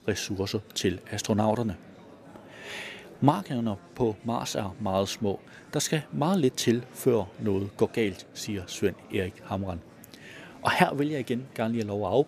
ressourcer til astronauterne. Markerne på Mars er meget små. Der skal meget lidt til, før noget går galt, siger Svend Erik Hamran. Og her vil jeg igen gerne lige lov at